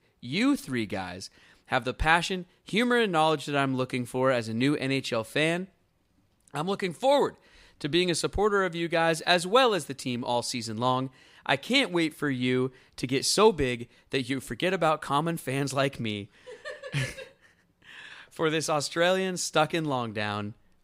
you three guys have the passion humor and knowledge that i'm looking for as a new nhl fan i'm looking forward to being a supporter of you guys as well as the team all season long i can't wait for you to get so big that you forget about common fans like me for this australian stuck in